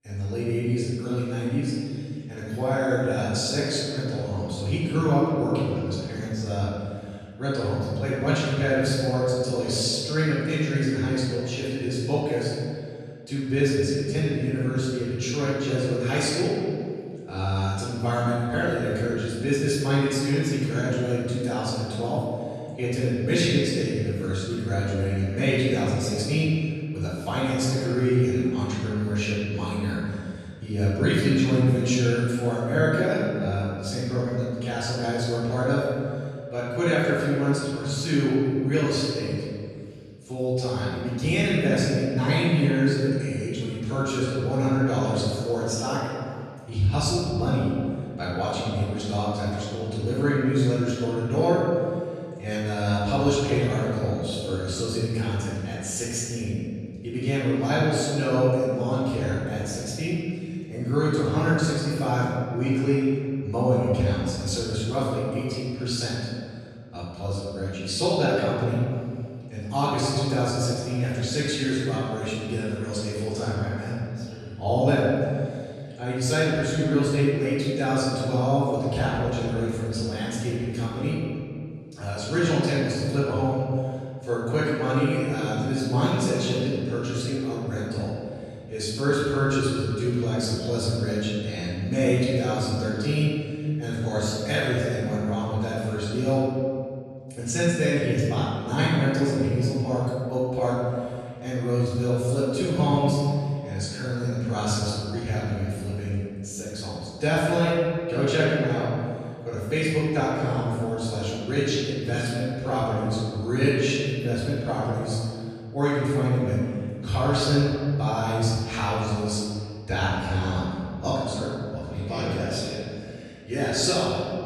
in the late 80s and early 90s and acquired uh, six rental homes. So he grew up working on his parents' uh, rental homes. He played a bunch of competitive sports until a string of injuries in high school shifted his focus. To business. He attended the University of Detroit Jesuit High School. Uh, it's an environment apparently that encourages business minded students, and he graduated in 2012. He attended Michigan State University, graduating in May 2016 with a finance degree and an entrepreneurship minor. He uh, briefly joined Venture for America, um, the same program that the Castle guys were a part of, but quit after a few months to pursue real estate. Full time. He began investing at nine years of age when he purchased a $100 of Ford stock. He hustled money by watching neighbors' dogs after school, delivering newsletters door to door, and uh, published paid articles for associated content at 16. He began reliable snow and lawn care at 16 and grew it to 165 weekly mowing accounts and serviced roughly 18% of Pleasant Ridge. He sold that company. In August of 2016, after six years of operation to get in the real estate full time, right, man? Yes, sir. All in. Uh, he decided to pursue real estate late 2012 with the capital generated from his landscaping company. Uh, his original intent was to flip a home for quick money. Uh, then his mindset shifted to purchasing a rental. His first purchase was a duplex in Pleasant Ridge in May 2013. And of course, everything went wrong with that first deal. And since then, he has bought nine rentals in Hazel Park, Oak Park, and Roseville, flipped two homes, and is currently in the process of rehabbing and flipping six homes. Definitely go check him out. Go to facebook.com forward slash Ridge Investment Properties, Ridge Investment Properties, or you can find him at CarsonBuysHouses.com. Welcome, sir. Welcome to the podcast. Yeah, so.